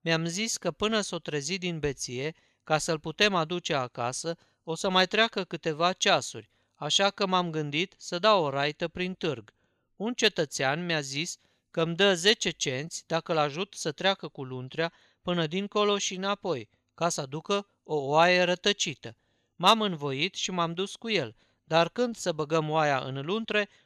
mi-am zis că până s-o trezi din beție, ca să-l putem aduce acasă, o să mai treacă câteva ceasuri, așa că m-am gândit să dau o raită prin târg. Un cetățean mi-a zis că îmi dă zece cenți dacă-l ajut să treacă cu luntrea până dincolo și înapoi, ca să aducă o oaie rătăcită. M-am învoit și m-am dus cu el, dar când să băgăm oaia în luntre,